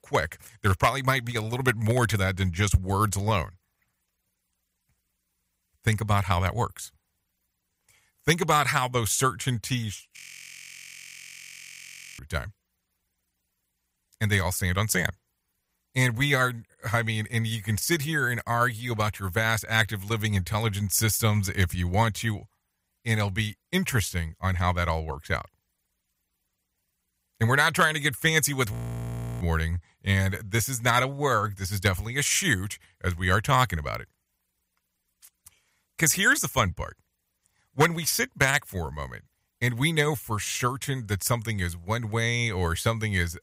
quick there probably might be a little bit more to that than just words alone think about how that works think about how those certainties time to time and they all stand on sand and we are, I mean, and you can sit here and argue about your vast active living intelligence systems if you want to. And it'll be interesting on how that all works out. And we're not trying to get fancy with morning. And this is not a work. This is definitely a shoot as we are talking about it. Because here's the fun part when we sit back for a moment and we know for certain that something is one way or something is